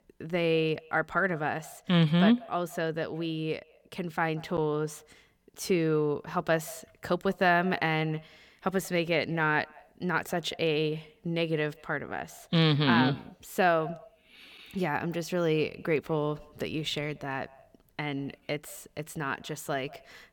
they are part of us mm-hmm. but also that we can find tools to help us cope with them and help us make it not not such a negative part of us. Mm-hmm. Um, so yeah, I'm just really grateful that you shared that and it's it's not just like